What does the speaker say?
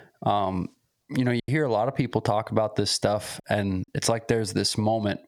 um you know you hear a lot of people talk about this stuff and it's like there's this moment